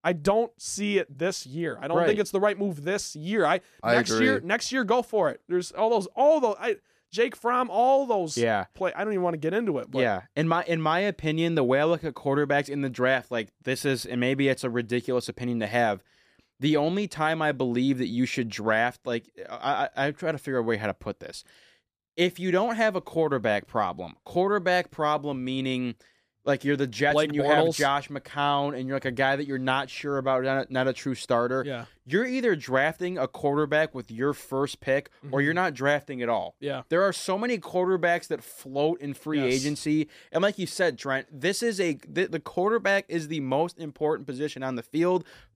I don't see it this year. I don't right. think it's the right move this year. I, I next agree. year next year go for it. There's all those all those I jake fromm all those yeah play i don't even want to get into it but yeah in my in my opinion the way i look at quarterbacks in the draft like this is and maybe it's a ridiculous opinion to have the only time i believe that you should draft like i i, I try to figure a way how to put this if you don't have a quarterback problem quarterback problem meaning like you're the Jets Blake and you mortals. have Josh McCown and you're like a guy that you're not sure about, not a, not a true starter. Yeah. You're either drafting a quarterback with your first pick, mm-hmm. or you're not drafting at all. Yeah. There are so many quarterbacks that float in free yes. agency. And like you said, Trent, this is a the quarterback is the most important position on the field,